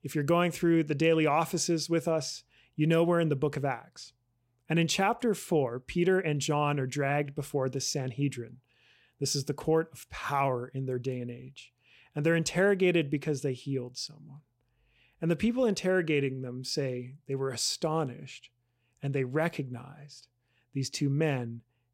if you're going through the daily offices with us, you know we're in the book of Acts. And in chapter four, Peter and John are dragged before the Sanhedrin. This is the court of power in their day and age. And they're interrogated because they healed someone. And the people interrogating them say they were astonished and they recognized these two men